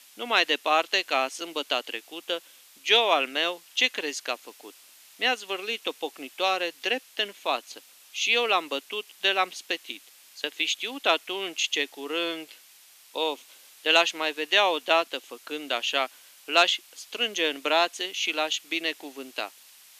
nu mai departe ca a sâmbăta trecută, Joe al meu, ce crezi că a făcut? Mi-a zvârlit o pocnitoare drept în față și eu l-am bătut de l-am spetit. Să fi știut atunci ce curând... Of, de l-aș mai vedea odată făcând așa, l-aș strânge în brațe și l-aș binecuvânta.